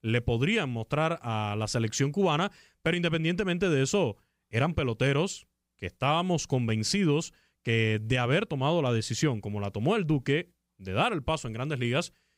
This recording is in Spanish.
le podrían mostrar a la selección cubana, pero independientemente de eso, eran peloteros que estábamos convencidos que de haber tomado la decisión, como la tomó el Duque, de dar el paso en grandes ligas,